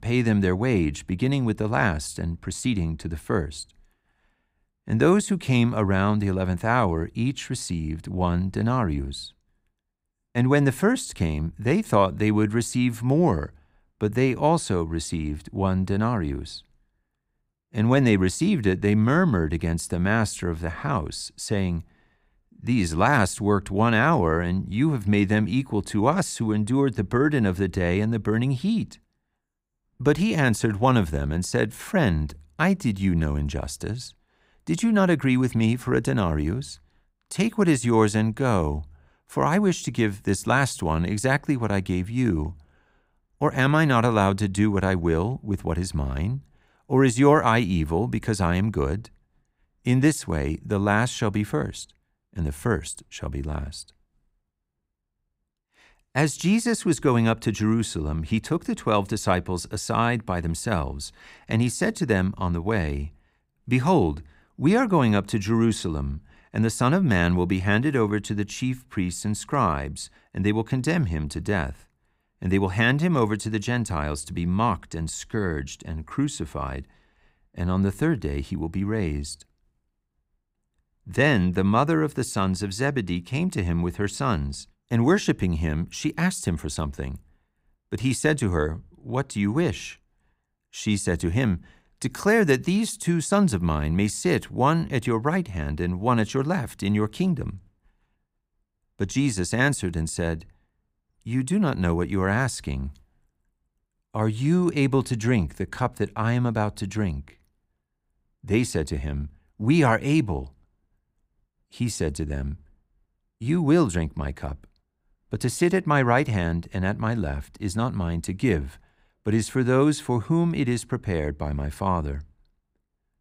pay them their wage, beginning with the last and proceeding to the first. And those who came around the eleventh hour each received one denarius. And when the first came, they thought they would receive more, but they also received one denarius. And when they received it, they murmured against the master of the house, saying, these last worked one hour, and you have made them equal to us who endured the burden of the day and the burning heat. But he answered one of them and said, Friend, I did you no know injustice. Did you not agree with me for a denarius? Take what is yours and go, for I wish to give this last one exactly what I gave you. Or am I not allowed to do what I will with what is mine? Or is your eye evil because I am good? In this way, the last shall be first and the first shall be last as jesus was going up to jerusalem he took the twelve disciples aside by themselves and he said to them on the way behold we are going up to jerusalem and the son of man will be handed over to the chief priests and scribes and they will condemn him to death and they will hand him over to the gentiles to be mocked and scourged and crucified and on the third day he will be raised then the mother of the sons of Zebedee came to him with her sons, and worshipping him, she asked him for something. But he said to her, What do you wish? She said to him, Declare that these two sons of mine may sit one at your right hand and one at your left in your kingdom. But Jesus answered and said, You do not know what you are asking. Are you able to drink the cup that I am about to drink? They said to him, We are able. He said to them, You will drink my cup, but to sit at my right hand and at my left is not mine to give, but is for those for whom it is prepared by my Father.